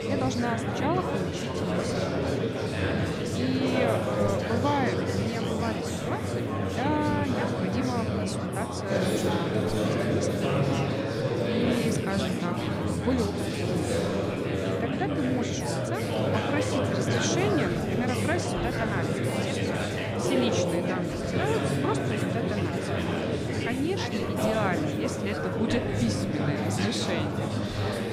я должна сначала получить ее согласие. И э, бывают у меня бывали ситуации, когда необходима консультация стороннего специалиста или, скажем так, более опытного доктора тогда ты можешь у пациентки попросить разрешения, например отправить результат анализов естественно все личные данные стираются просто результаты анализов конечно идеально если это будет письменное разрешение